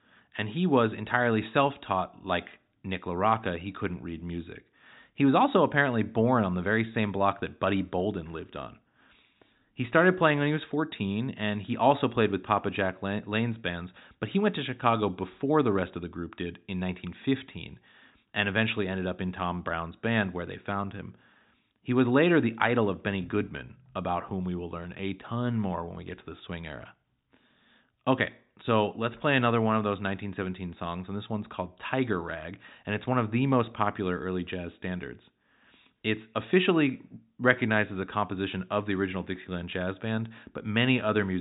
and he was entirely self taught, like Nick LaRocca, he couldn't read music. He was also apparently born on the very same block that Buddy Bolden lived on. He started playing when he was 14, and he also played with Papa Jack Lane's bands, but he went to Chicago before the rest of the group did in 1915, and eventually ended up in Tom Brown's band where they found him. He was later the idol of Benny Goodman, about whom we will learn a ton more when we get to the swing era. Okay, so let's play another one of those 1917 songs, and this one's called Tiger Rag, and it's one of the most popular early jazz standards. It's officially Recognized as a composition of the original Dixieland Jazz Band, but many other